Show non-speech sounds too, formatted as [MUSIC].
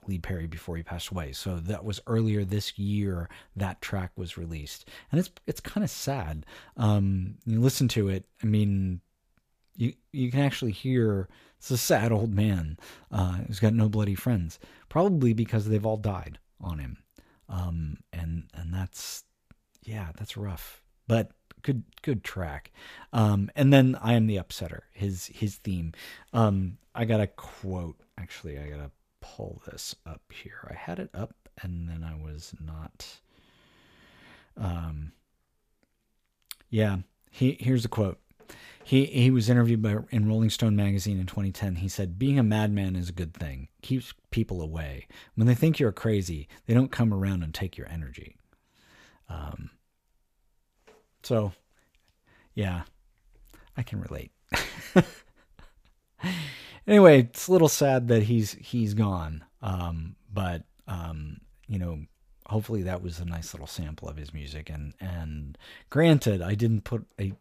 Lee Perry before he passed away. So that was earlier this year that track was released, and it's it's kind of sad. Um, you listen to it, I mean you you can actually hear it's a sad old man uh, who's got no bloody friends probably because they've all died on him um and and that's yeah that's rough but good good track um and then I am the upsetter his his theme um I got a quote actually I gotta pull this up here I had it up and then I was not um yeah he here's a quote he he was interviewed by in Rolling Stone magazine in 2010. He said being a madman is a good thing. Keeps people away. When they think you're crazy, they don't come around and take your energy. Um so yeah. I can relate. [LAUGHS] anyway, it's a little sad that he's he's gone. Um but um you know Hopefully that was a nice little sample of his music and and granted I didn't put a